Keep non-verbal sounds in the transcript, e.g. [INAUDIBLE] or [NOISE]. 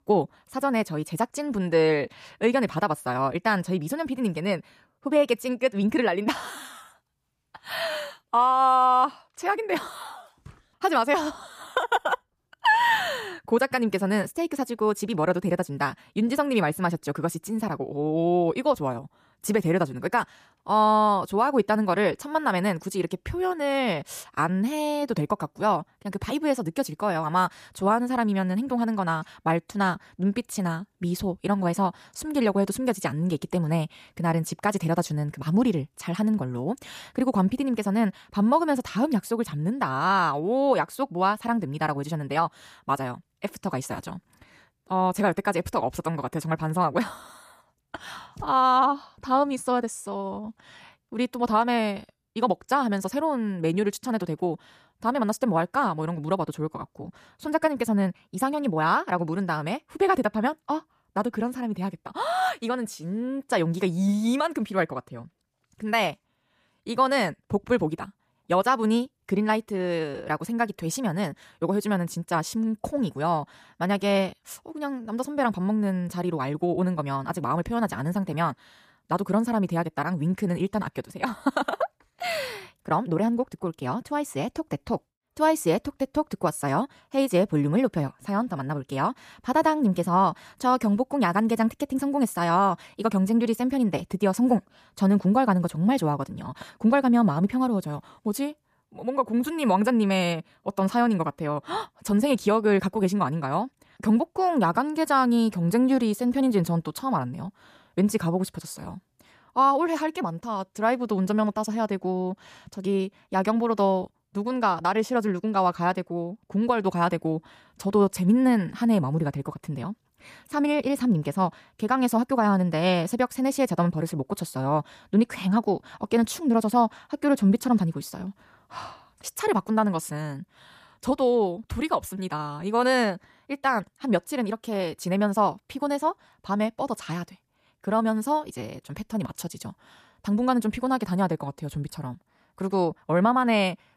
사전에 저희 제작진분들 의견을 받아봤어요 일단 저희 미소년피디님께는 후배에게 찐긋 윙크를 날린다 아 [LAUGHS] 어. 최악인데요. [LAUGHS] 하지 마세요. [LAUGHS] 고작가님께서는 스테이크 사주고 집이 멀어도 데려다 준다. 윤지성님이 말씀하셨죠. 그것이 찐사라고. 오, 이거 좋아요. 집에 데려다 주는 거. 그러니까, 어, 좋아하고 있다는 거를 첫 만남에는 굳이 이렇게 표현을 안 해도 될것 같고요. 그냥 그 바이브에서 느껴질 거예요. 아마 좋아하는 사람이면은 행동하는 거나 말투나 눈빛이나 미소 이런 거에서 숨기려고 해도 숨겨지지 않는 게 있기 때문에 그날은 집까지 데려다 주는 그 마무리를 잘 하는 걸로. 그리고 관피디님께서는밥 먹으면서 다음 약속을 잡는다. 오, 약속 모아 사랑됩니다. 라고 해주셨는데요. 맞아요. 애프터가 있어야죠. 어, 제가 여태까지 애프터가 없었던 것 같아요. 정말 반성하고요. [LAUGHS] 아, 다음이 있어야 됐어. 우리 또뭐 다음에 이거 먹자 하면서 새로운 메뉴를 추천해도 되고, 다음에 만났을 땐뭐 할까? 뭐 이런 거 물어봐도 좋을 것 같고. 손작가님께서는 이상형이 뭐야? 라고 물은 다음에 후배가 대답하면, 어? 나도 그런 사람이 돼야겠다. 허! 이거는 진짜 용기가 이만큼 필요할 것 같아요. 근데, 이거는 복불복이다. 여자분이 그린라이트라고 생각이 되시면은, 요거 해주면은 진짜 심콩이고요. 만약에, 그냥 남자 선배랑 밥 먹는 자리로 알고 오는 거면, 아직 마음을 표현하지 않은 상태면, 나도 그런 사람이 돼야겠다랑 윙크는 일단 아껴두세요 [웃음] [웃음] 그럼 노래 한곡 듣고 올게요 트와이스의 톡대톡 트와이스의 톡대톡 듣고 왔어요 헤이즈의 볼륨을 높여요 사연 더 만나볼게요 바다당님께서 저 경복궁 야간개장 티켓팅 성공했어요 이거 경쟁률이 센 편인데 드디어 성공 저는 궁궐 가는 거 정말 좋아하거든요. 궁궐 가면 마음이 평화로워져요. 뭐지? 뭐 뭔가 공주님, 왕자님의 어떤 사연인 것 같아요. 허! 전생의 기억을 갖고 계신 거 아닌가요? 경복궁 야간 개장이 경쟁률이 센 편인지는 전또 처음 알았네요. 왠지 가보고 싶어졌어요. 아 올해 할게 많다. 드라이브도 운전면허 따서 해야 되고 저기. 야경보러도 누군가, 나를 싫어줄 누군가와 가야 되고 궁궐도 가야 되고 저도 재밌는 한 해의 마무리가 될것 같은데요. 3113님께서 개강해서 학교 가야 하는데 새벽 3, 4시에 자던 버릇을 못 고쳤어요. 눈이 쾡하고 어깨는 축 늘어져서 학교를 좀비처럼 다니고 있어요. 시차를 바꾼다는 것은... 저도 도리가 없습니다. 이거는 일단 한 며칠은 이렇게 지내면서 피곤해서 밤에 뻗어 자야 돼. 그러면서 이제 좀 패턴이 맞춰지죠. 당분간은 좀 피곤하게 다녀야 될것 같아요. 좀비처럼. 그리고 얼마만에,